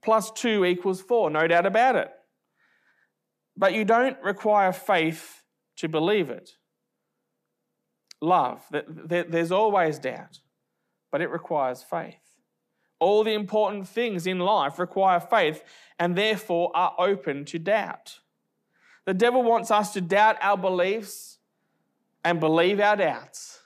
plus two equals four. No doubt about it. But you don't require faith to believe it. Love, there's always doubt, but it requires faith. All the important things in life require faith and therefore are open to doubt. The devil wants us to doubt our beliefs and believe our doubts,